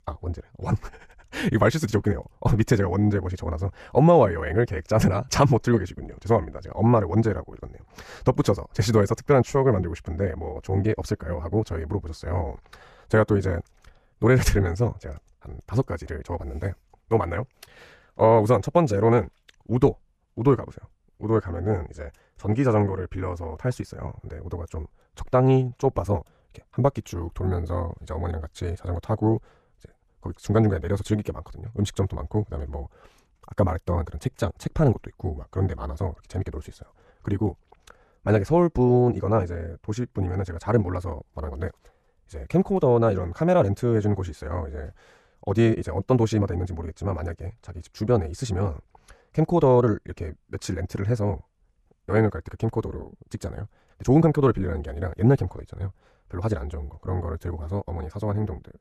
아, 원제래, 원. 이거 말실수 뒤져 웃기네요. 어, 밑에 제가 원제 엇이 적어놔서 엄마와의 여행을 계획 짜느라 잠못 들고 계시군요. 죄송합니다. 제가 엄마를 원제라고 읽었네요. 덧붙여서 제시도에서 특별한 추억을 만들고 싶은데 뭐 좋은 게 없을까요 하고 저에게 물어보셨어요. 제가 또 이제 노래를 들으면서 제가 한 다섯 가지를 적어봤는데 너무 많나요? 어, 우선 첫 번째로는 우도 우도에 가보세요. 우도에 가면은 이제 전기 자전거를 빌려서 탈수 있어요. 근데 우도가 좀 적당히 좁아서 이렇한 바퀴 쭉 돌면서 이제 어머니랑 같이 자전거 타고 이제 거기 중간 중간에 내려서 즐길 게 많거든요. 음식점도 많고 그다음에 뭐 아까 말했던 그런 책장, 책 파는 곳도 있고 막 그런 데 많아서 이렇게 재밌게 놀수 있어요. 그리고 만약에 서울분이거나 이제 도시분이면은 제가 잘은 몰라서 말하는 건데 이제 캠코더나 이런 카메라 렌트해주는 곳이 있어요. 이제 어디 이제 어떤 도시마다 있는지 모르겠지만 만약에 자기 집 주변에 있으시면 캠코더를 이렇게 며칠 렌트를 해서 여행을 갈때그 캠코더로 찍잖아요. 근데 좋은 캠코더를 빌리라는 게 아니라 옛날 캠코더 있잖아요. 별로 화질 안 좋은 거 그런 거를 들고 가서 어머니 사소한